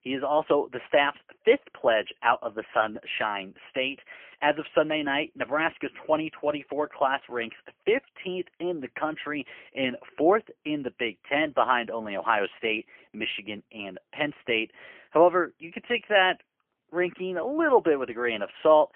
He is also the staff's fifth pledge out of the Sunshine State. As of Sunday night, Nebraska's 2024 class ranks 15th in the country and 4th in the Big Ten, behind only Ohio State, Michigan, and Penn State. However, you could take that. Ranking a little bit with a grain of salt